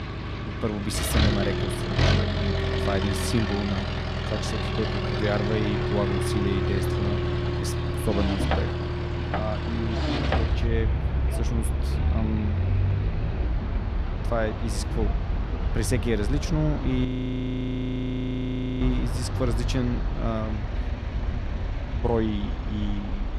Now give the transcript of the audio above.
първо би се само нарекал свръхчовек. Нали, тук това е един символ на това, че всеки, който повярва и полага усилия и действа е способен на успех. А, и другото е, че всъщност ам, това е изисквал. При всеки е различно и изисква различен брой и, и